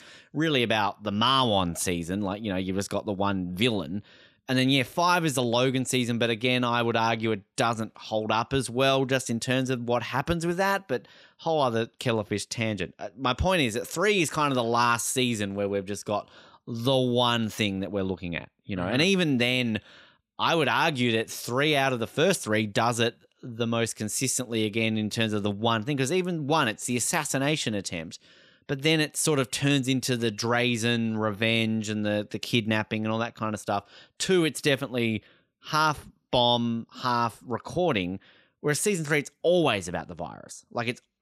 really about the Marwan season. Like, you know, you've just got the one villain. And then, yeah, five is the Logan season. But again, I would argue it doesn't hold up as well just in terms of what happens with that. But whole other killer fish tangent. My point is that three is kind of the last season where we've just got the one thing that we're looking at, you know, mm-hmm. and even then. I would argue that three out of the first three does it the most consistently again in terms of the one thing, because even one, it's the assassination attempt, but then it sort of turns into the Drazen revenge and the, the kidnapping and all that kind of stuff. Two, it's definitely half bomb, half recording. Whereas season three, it's always about the virus. Like it's